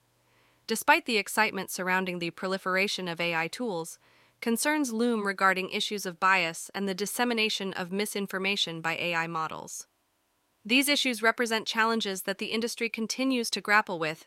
Despite the excitement surrounding the proliferation of AI tools, concerns loom regarding issues of bias and the dissemination of misinformation by AI models. These issues represent challenges that the industry continues to grapple with